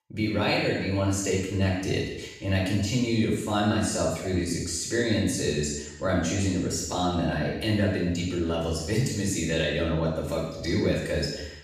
be right or do you want to stay connected? And I continue to find myself through these experiences where I'm choosing to respond that I end up in deeper levels of intimacy that I don't know what the fuck to do with because